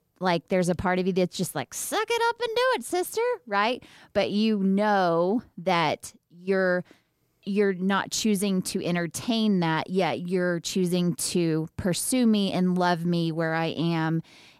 like there's a part of you that's just like suck it up and do it sister right but you know that you're you're not choosing to entertain that yet you're choosing to pursue me and love me where i am